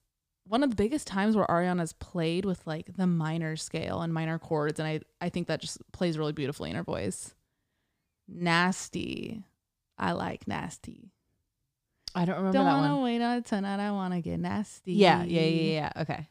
one of the biggest times where Ariana's played with like the minor scale and minor chords, and I I think that just plays really beautifully in her voice. Nasty, I like nasty. I don't remember don't that wanna one. Don't want to wait on it tonight. I want to get nasty. Yeah. yeah, yeah, yeah, yeah. Okay.